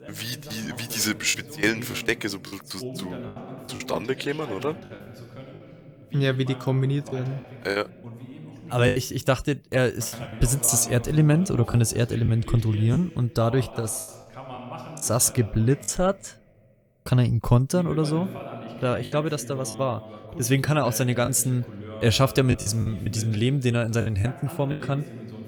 wie die, wie diese speziellen Verstecke so ein bisschen zu, zu, zu zustande kämen, oder? Ja, wie die kombiniert werden. Ja. Äh, Aber ich, ich dachte, er ist, besitzt das Erdelement oder kann das Erdelement kontrollieren und dadurch, dass Sasuke Blitz hat, kann er ihn kontern oder so? Da ich glaube, dass da was war. Deswegen kann er auch seine ganzen. Er schafft ja mit diesem mit diesem Lehm, den er in seinen Händen formen kann,